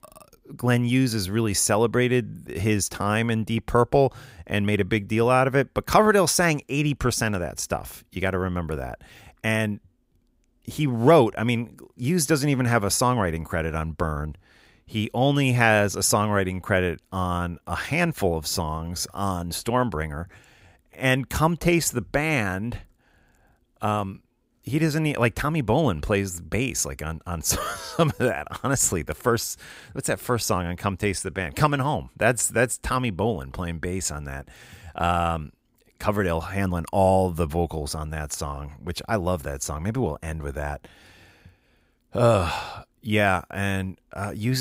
Glenn Hughes has really celebrated his time in Deep Purple and made a big deal out of it, but Coverdale sang 80% of that stuff. You got to remember that. And he wrote i mean hughes doesn't even have a songwriting credit on burn he only has a songwriting credit on a handful of songs on stormbringer and come taste the band um he doesn't need like tommy bolin plays bass like on on some of that honestly the first what's that first song on come taste the band coming home that's that's tommy bolin playing bass on that um Coverdale il- handling all the vocals on that song, which I love that song. Maybe we'll end with that. Uh, yeah. And uh